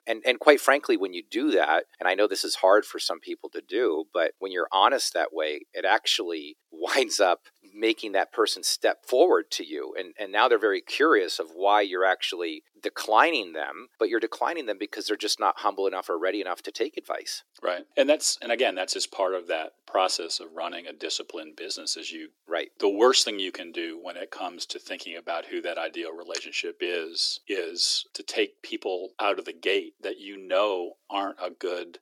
And and quite frankly when you do that, and I know this is hard for some people to do, but when you're honest that way, it actually winds up making that person step forward to you. And and now they're very curious of why you're actually declining them, but you're declining them because they're just not humble enough or ready enough to take advice. Right. And that's and again, that's just part of that Process of running a disciplined business. As you, right. The worst thing you can do when it comes to thinking about who that ideal relationship is is to take people out of the gate that you know aren't a good